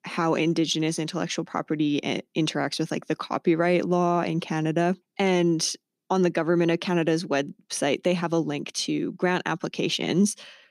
how indigenous intellectual property interacts with like the copyright law in canada and. On the Government of Canada's website, they have a link to grant applications